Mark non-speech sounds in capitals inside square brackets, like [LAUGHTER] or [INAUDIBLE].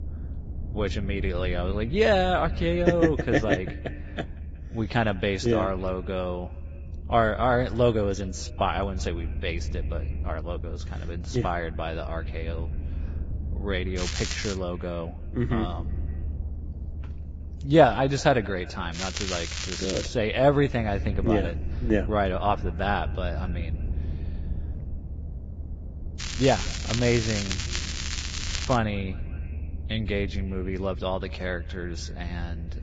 which immediately i was like yeah rko cuz [LAUGHS] like we kind of based yeah. our logo our, our logo is inspired i wouldn't say we based it but our logo is kind of inspired yeah. by the RKO radio picture logo mm-hmm. um, yeah i just had a great time not to like just God. say everything i think about yeah. it yeah. right off the bat but i mean yeah amazing funny engaging movie loved all the characters and